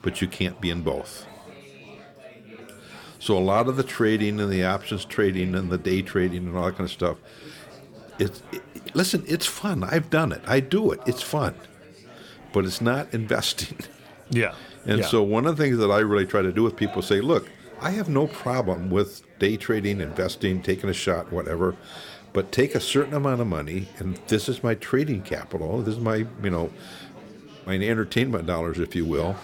but you can't be in both so a lot of the trading and the options trading and the day trading and all that kind of stuff it's it, listen it's fun i've done it i do it it's fun but it's not investing yeah and yeah. so one of the things that i really try to do with people is say look i have no problem with day trading investing taking a shot whatever but take a certain amount of money, and this is my trading capital. This is my, you know, my entertainment dollars, if you will.